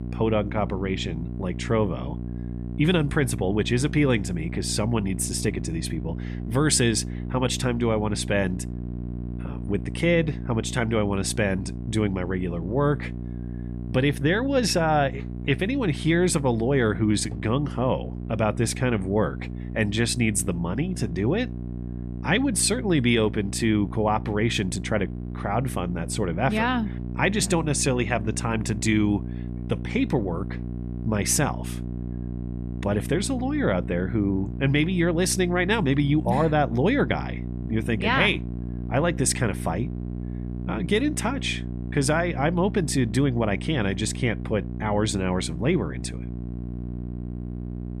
podunk operation like Trovo, even on principle, which is appealing to me because someone needs to stick it to these people, versus how much time do I want to spend uh, with the kid? How much time do I want to spend doing my regular work? But if there was, uh, if anyone hears of a lawyer who's gung ho about this kind of work and just needs the money to do it, I would certainly be open to cooperation to try to crowdfund that sort of effort yeah. I just yeah. don't necessarily have the time to do the paperwork myself but if there's a lawyer out there who and maybe you're listening right now maybe you are yeah. that lawyer guy you're thinking yeah. hey I like this kind of fight uh, get in touch because I I'm open to doing what I can I just can't put hours and hours of labor into it